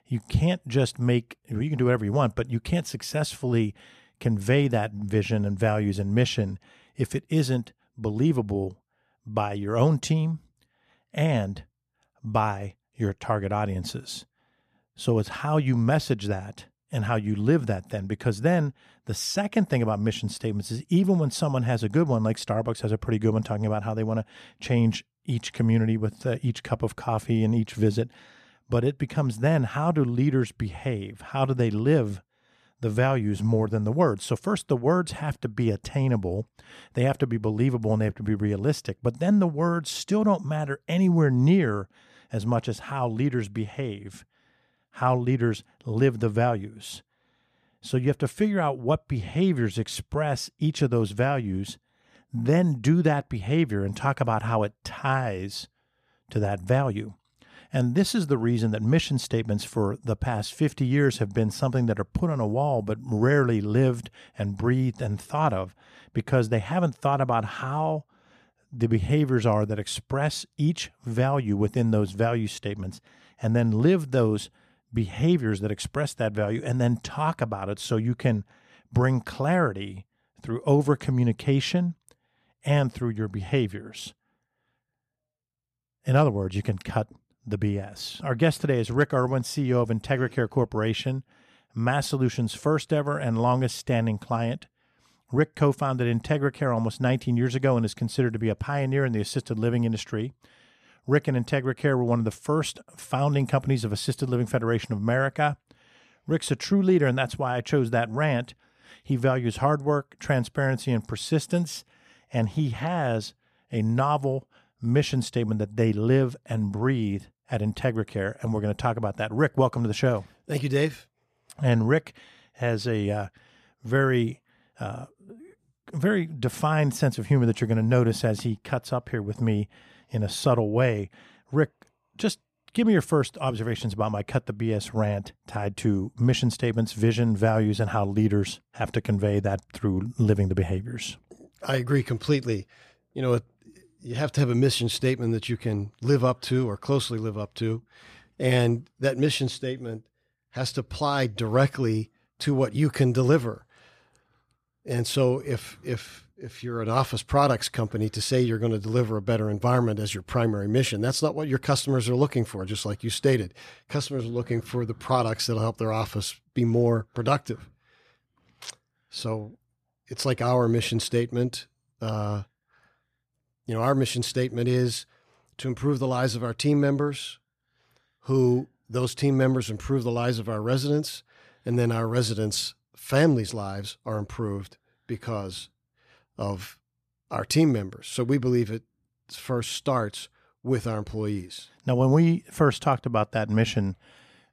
You can't just make, you can do whatever you want, but you can't successfully convey that vision and values and mission if it isn't believable by your own team and by. Your target audiences. So it's how you message that and how you live that then. Because then the second thing about mission statements is even when someone has a good one, like Starbucks has a pretty good one talking about how they want to change each community with each cup of coffee and each visit, but it becomes then how do leaders behave? How do they live? The values more than the words. So, first, the words have to be attainable, they have to be believable, and they have to be realistic. But then, the words still don't matter anywhere near as much as how leaders behave, how leaders live the values. So, you have to figure out what behaviors express each of those values, then do that behavior and talk about how it ties to that value. And this is the reason that mission statements for the past 50 years have been something that are put on a wall, but rarely lived and breathed and thought of, because they haven't thought about how the behaviors are that express each value within those value statements, and then live those behaviors that express that value and then talk about it so you can bring clarity through over communication and through your behaviors. In other words, you can cut. The BS. Our guest today is Rick Irwin, CEO of IntegraCare Corporation, Mass Solutions' first ever and longest-standing client. Rick co-founded IntegraCare almost 19 years ago and is considered to be a pioneer in the assisted living industry. Rick and IntegraCare were one of the first founding companies of Assisted Living Federation of America. Rick's a true leader, and that's why I chose that rant. He values hard work, transparency, and persistence, and he has a novel mission statement that they live and breathe. At IntegraCare, and we're going to talk about that. Rick, welcome to the show. Thank you, Dave. And Rick has a uh, very, uh, very defined sense of humor that you're going to notice as he cuts up here with me in a subtle way. Rick, just give me your first observations about my cut the BS rant tied to mission statements, vision, values, and how leaders have to convey that through living the behaviors. I agree completely. You know, with- you have to have a mission statement that you can live up to or closely live up to and that mission statement has to apply directly to what you can deliver and so if if if you're an office products company to say you're going to deliver a better environment as your primary mission that's not what your customers are looking for just like you stated customers are looking for the products that will help their office be more productive so it's like our mission statement uh you know, our mission statement is to improve the lives of our team members, who, those team members improve the lives of our residents, and then our residents' families' lives are improved because of our team members. so we believe it first starts with our employees. now, when we first talked about that mission